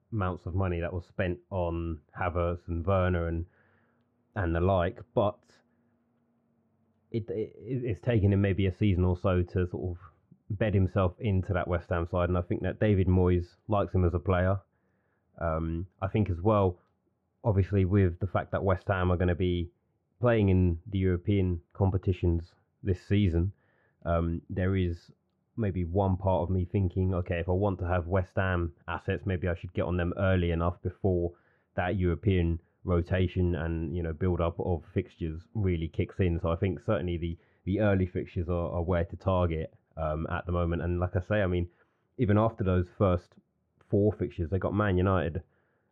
amounts of money that was spent on havertz and werner and and the like, but it, it it's taken him maybe a season or so to sort of bed himself into that west ham side, and i think that david moyes likes him as a player. Um, i think as well, obviously with the fact that west ham are going to be playing in the european competitions this season, um, there is maybe one part of me thinking okay if i want to have west ham assets maybe i should get on them early enough before that european rotation and you know build up of fixtures really kicks in so i think certainly the the early fixtures are, are where to target um at the moment and like i say i mean even after those first four fixtures they got man united